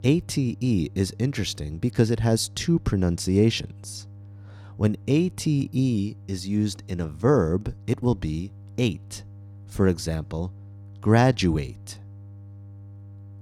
A T E is interesting because it has two pronunciations. When A-T-E is used in a verb, it will be eight. For example, graduate.